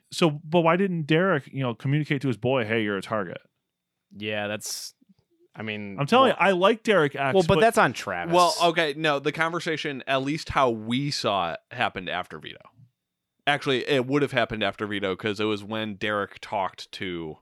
So, but why didn't Derek you know communicate to his boy, "Hey, you're a target." Yeah, that's. I mean, I'm telling well, you, I like Derek. X, well, but, but that's on Travis. Well, okay, no, the conversation, at least how we saw it, happened after Vito. Actually, it would have happened after Vito because it was when Derek talked to,